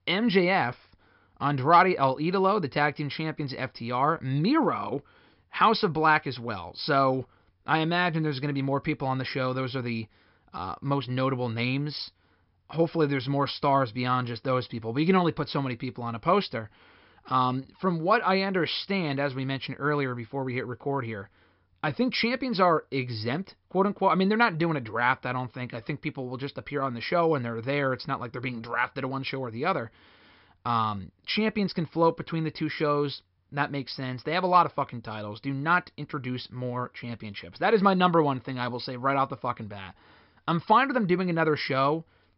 MJF, Andrade El Idolo, the Tag Team Champions FTR, Miro, House of Black as well. So I imagine there's going to be more people on the show. Those are the uh, most notable names. Hopefully there's more stars beyond just those people. We can only put so many people on a poster. Um, from what I understand, as we mentioned earlier before we hit record here, I think champions are exempt, quote unquote. I mean, they're not doing a draft. I don't think. I think people will just appear on the show, and they're there. It's not like they're being drafted to one show or the other. Um, champions can float between the two shows. That makes sense. They have a lot of fucking titles. Do not introduce more championships. That is my number one thing. I will say right off the fucking bat. I'm fine with them doing another show.